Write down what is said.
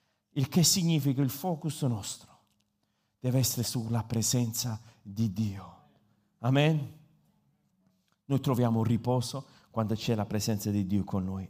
il che significa il focus nostro Deve essere sulla presenza di Dio. Amen. Noi troviamo un riposo quando c'è la presenza di Dio con noi.